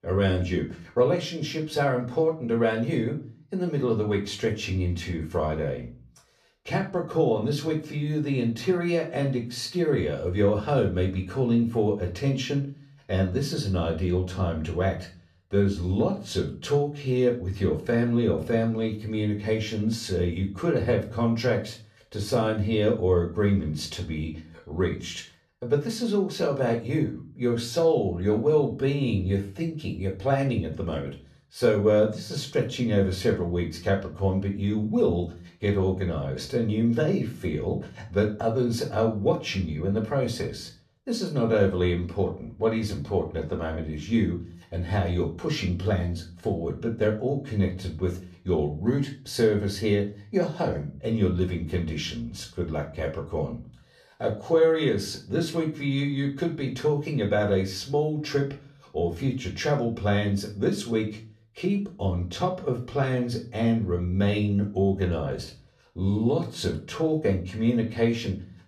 around you. Relationships are important around you in the middle of the week, stretching into Friday. Capricorn, this week for you, the interior and exterior of your home may be calling for attention, and this is an ideal time to act. There's lots of talk here with your family or family communications. Uh, you could have contracts to sign here or agreements to be reached. But this is also about you, your soul, your well being, your thinking, your planning at the moment. So, uh, this is stretching over several weeks, Capricorn, but you will get organized and you may feel that others are watching you in the process. This is not overly important. What is important at the moment is you and how you're pushing plans forward, but they're all connected with your root service here, your home, and your living conditions. Good luck, Capricorn aquarius this week for you you could be talking about a small trip or future travel plans this week keep on top of plans and remain organised lots of talk and communication